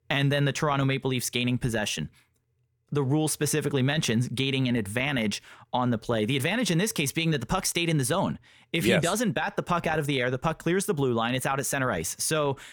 and then the Toronto Maple Leafs gaining possession. The rule specifically mentions gating an advantage on the play. The advantage in this case being that the puck stayed in the zone. If yes. he doesn't bat the puck out of the air, the puck clears the blue line, it's out at center ice. So